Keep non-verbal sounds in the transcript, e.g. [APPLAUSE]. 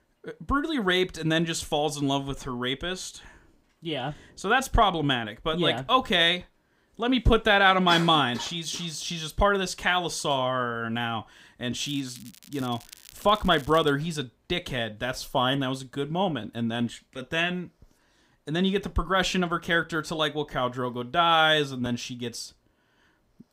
Brutally raped and then just falls in love with her rapist. Yeah. So that's problematic. But yeah. like, okay, let me put that out of my [LAUGHS] mind. She's she's she's just part of this Kalasar now, and she's you know fuck my brother. He's a dickhead. That's fine. That was a good moment. And then but then and then you get the progression of her character to like well, Khal Drogo dies, and then she gets